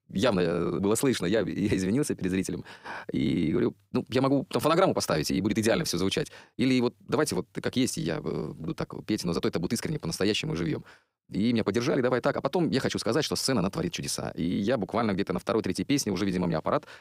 явно было слышно. Я, я извинился перед зрителем и говорю ну, я могу там фонограмму поставить, и будет идеально все звучать. Или вот давайте вот как есть, и я буду так петь, но зато это будет искренне, по-настоящему и живьем. И меня поддержали, давай так. А потом я хочу сказать, что сцена, она творит чудеса. И я буквально где-то на второй-третьей песне, уже, видимо, у меня аппарат